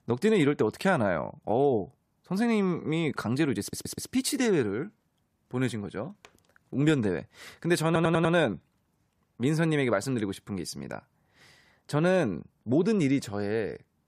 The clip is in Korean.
넉디는 이럴 때 어떻게 하나요? 어우. 선생님이 강제로 이제 스피치 대회를 보내신 거죠. 웅변대회. 근데 저는 민선님에게 말씀드리고 싶은 게 있습니다. 저는 모든 일이 저의